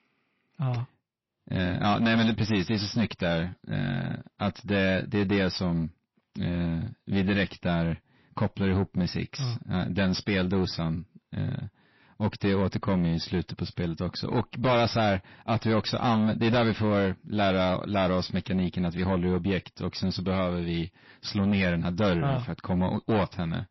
Ah. Eh, ja. Nej, men det, precis, det är så snyggt där, eh, att det, det är det som eh, vi direkt där kopplar ihop med six, ah. eh, den speldosan. Eh, och det återkommer i slutet på spelet också. Och bara så här, att vi här, också använder, Det är där vi får lära, lära oss mekaniken att vi håller i objekt och sen så behöver vi slå ner den här dörren ah. för att komma åt henne.